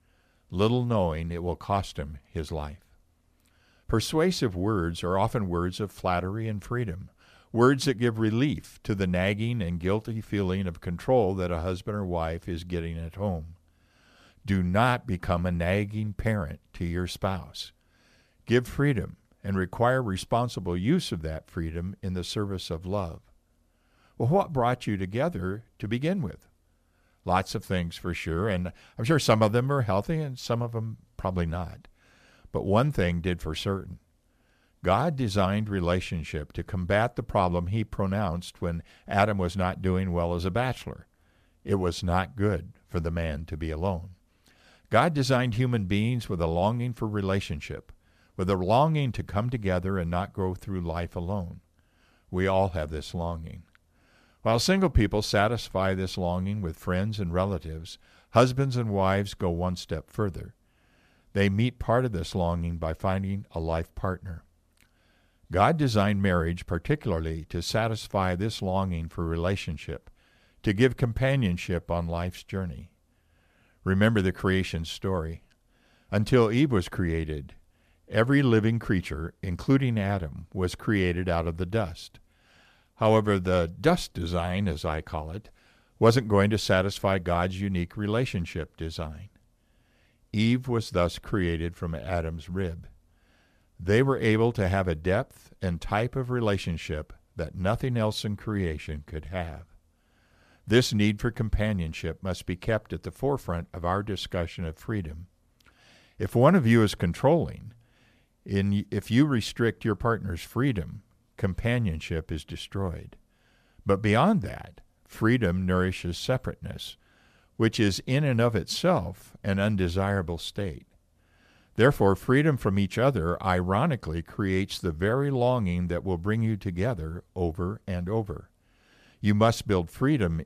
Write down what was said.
little knowing it will cost him his life. Persuasive words are often words of flattery and freedom. Words that give relief to the nagging and guilty feeling of control that a husband or wife is getting at home. Do not become a nagging parent to your spouse. Give freedom, and require responsible use of that freedom in the service of love. Well, what brought you together to begin with? Lots of things for sure, and I'm sure some of them are healthy and some of them probably not. But one thing did for certain. God designed relationship to combat the problem He pronounced when Adam was not doing well as a bachelor. It was not good for the man to be alone. God designed human beings with a longing for relationship, with a longing to come together and not go through life alone. We all have this longing. While single people satisfy this longing with friends and relatives, husbands and wives go one step further. They meet part of this longing by finding a life partner. God designed marriage particularly to satisfy this longing for relationship, to give companionship on life's journey. Remember the creation story. Until Eve was created, every living creature, including Adam, was created out of the dust. However, the dust design, as I call it, wasn't going to satisfy God's unique relationship design. Eve was thus created from Adam's rib they were able to have a depth and type of relationship that nothing else in creation could have. This need for companionship must be kept at the forefront of our discussion of freedom. If one of you is controlling, in, if you restrict your partner's freedom, companionship is destroyed. But beyond that, freedom nourishes separateness, which is in and of itself an undesirable state. Therefore, freedom from each other ironically creates the very longing that will bring you together over and over. You must build freedom